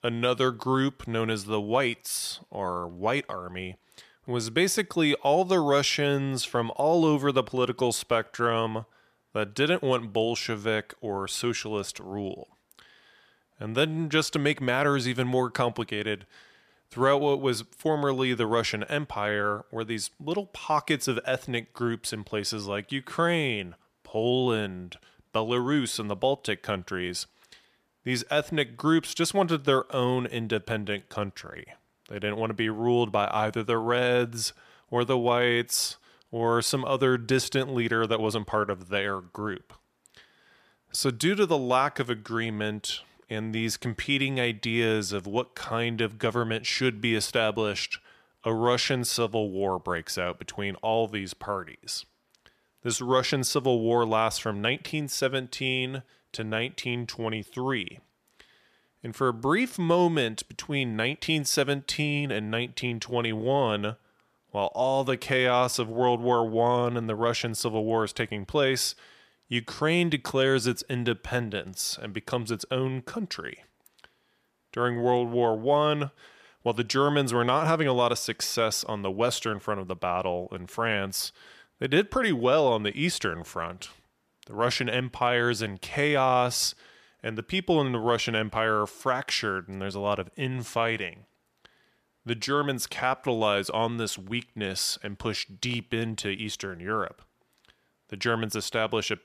Another group, known as the Whites or White Army, was basically all the Russians from all over the political spectrum that didn't want Bolshevik or socialist rule. And then, just to make matters even more complicated, throughout what was formerly the Russian Empire were these little pockets of ethnic groups in places like Ukraine, Poland, Belarus, and the Baltic countries. These ethnic groups just wanted their own independent country. They didn't want to be ruled by either the Reds or the Whites or some other distant leader that wasn't part of their group. So, due to the lack of agreement, and these competing ideas of what kind of government should be established, a Russian Civil War breaks out between all these parties. This Russian Civil War lasts from 1917 to 1923. And for a brief moment between 1917 and 1921, while all the chaos of World War I and the Russian Civil War is taking place, Ukraine declares its independence and becomes its own country. During World War I, while the Germans were not having a lot of success on the Western front of the battle in France, they did pretty well on the Eastern front. The Russian Empire is in chaos, and the people in the Russian Empire are fractured, and there's a lot of infighting. The Germans capitalize on this weakness and push deep into Eastern Europe. The Germans establish a